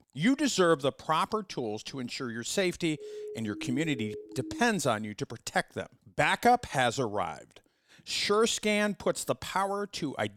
You deserve the proper tools to ensure your safety, and your community depends on you to protect them. Backup has arrived. SureScan puts the power to